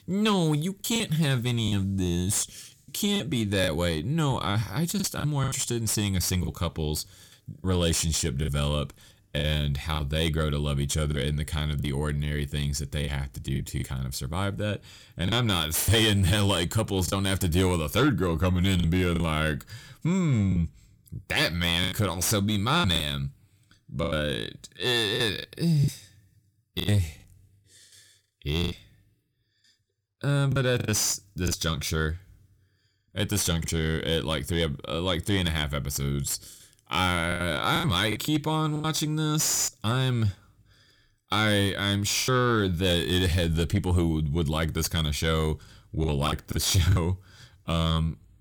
no, you can't have any of this. It can't be that way. No, I, I just, I'm more interested in seeing a single couple's relationship develop and how they grow to love each other and the kind of the ordinary things that they have to do to kind of survive that. And I'm not saying that like couples don't have to deal with a third girl coming in and being like, hmm, that man could also be my man. But it. it, it eh, eh, uh, but at this, this juncture, at this juncture, at like three, uh, like three and a half episodes, I, I might keep on watching this, I'm, I, I'm sure that it had, the people who would like this kind of show will like this show, um,